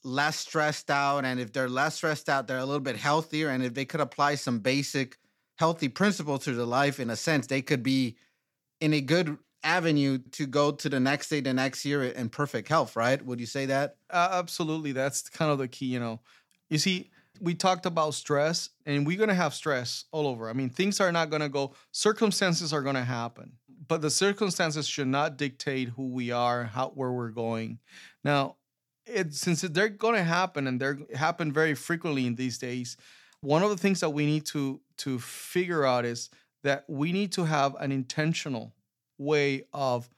less stressed out and if they're less stressed out they're a little bit healthier and if they could apply some basic healthy principles to their life in a sense they could be in a good avenue to go to the next day the next year in perfect health right would you say that uh, absolutely that's kind of the key you know you see we talked about stress and we're gonna have stress all over i mean things are not gonna go circumstances are gonna happen but the circumstances should not dictate who we are how where we're going now it, since they're going to happen, and they happen very frequently in these days, one of the things that we need to to figure out is that we need to have an intentional way of